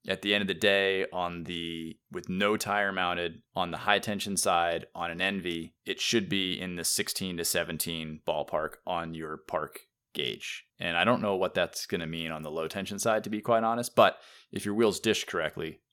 At the end of the day, on the with no tire mounted on the high tension side on an Envy, it should be in the 16 to 17 ballpark on your Park. Gauge. And I don't know what that's going to mean on the low tension side, to be quite honest. But if your wheels dish correctly,